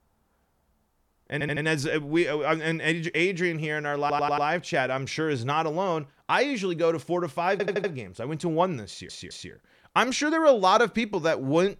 And as we and Adrian here in our live chat, I'm sure is not alone, I usually go to four to five games. I went to one this year. I'm sure there were a lot of people that went